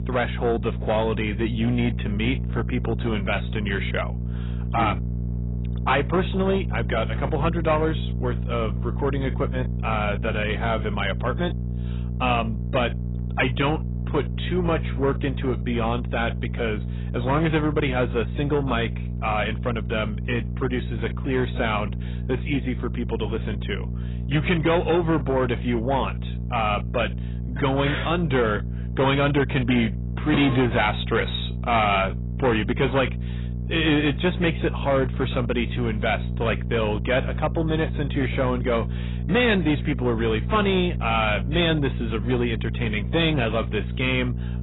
threshold of quality that you need to meet for people to invest in your show. Mm. Uh, I personally, I've got a couple hundred dollars worth of recording equipment uh, that I have in my apartment, um, but I don't. Put too much work into it beyond that, because as long as everybody has a single mic uh, in front of them, it produces a clear sound that 's easy for people to listen to. You can go overboard if you want, uh, but going under going under can be pretty disastrous uh, for you because like it just makes it hard for somebody to invest. Like, they'll get a couple minutes into your show and go, Man, these people are really funny. Uh, man, this is a really entertaining thing. I love this game,